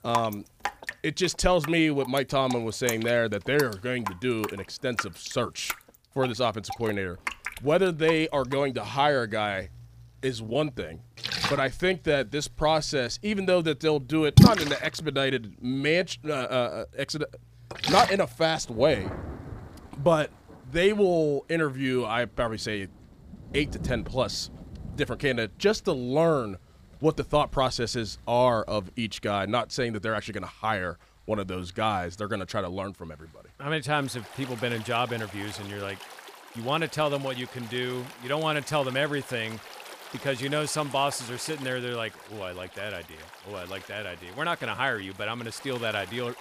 Um, it just tells me what Mike Tomlin was saying there, that they are going to do an extensive search for this offensive coordinator. Whether they are going to hire a guy is one thing, but I think that this process, even though that they'll do it not in an expedited man, uh, uh, ex- not in a fast way, but they will interview. I probably say eight to ten plus different candidates just to learn what the thought processes are of each guy. Not saying that they're actually going to hire one of those guys; they're going to try to learn from everybody. How many times have people been in job interviews and you're like? You want to tell them what you can do. You don't want to tell them everything, because you know some bosses are sitting there. They're like, "Oh, I like that idea. Oh, I like that idea. We're not going to hire you, but I'm going to steal that